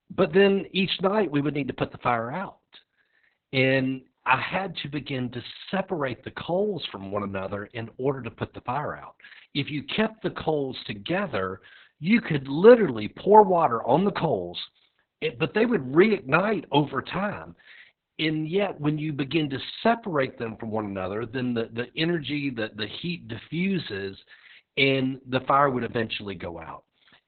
But then each night we would need to put the fire out. And I had to begin to separate the coals from one another in order to put the fire out. If you kept the coals together, you could literally pour water on the coals, but they would reignite over time. And yet, when you begin to separate them from one another, then the, the energy, the, the heat diffuses and the fire would eventually go out.